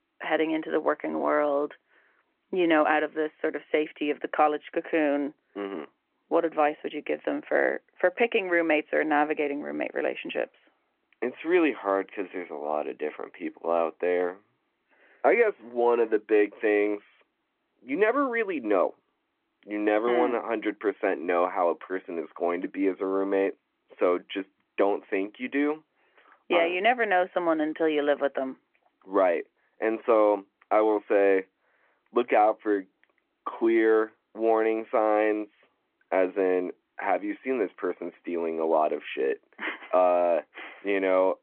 heading into the working world, you know, out of this sort of safety of the college cocoon, mm-hmm. what advice would you give them for, for picking roommates or navigating roommate relationships? It's really hard because there's a lot of different people out there. I guess one of the big things you never really know you never want 100% know how a person is going to be as a roommate so just don't think you do yeah uh, you never know someone until you live with them right and so i will say look out for clear warning signs as in have you seen this person stealing a lot of shit uh, you know